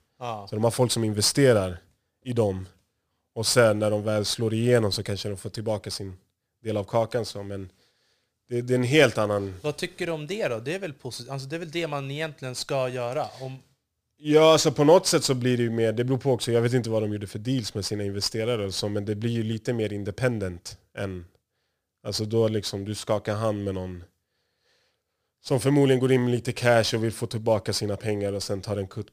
Ah. Så de har folk som investerar i dem. Och sen när de väl slår igenom så kanske de får tillbaka sin del av kakan. Så, men det, det är en helt annan... Vad tycker du om det då? Det är väl, posit- alltså det, är väl det man egentligen ska göra? Om... Ja, alltså på något sätt så blir det ju mer... Det beror på också, jag vet inte vad de gjorde för deals med sina investerare, så, men det blir ju lite mer independent. än... Alltså då liksom Du skakar hand med någon som förmodligen går in med lite cash och vill få tillbaka sina pengar och sen tar en kutt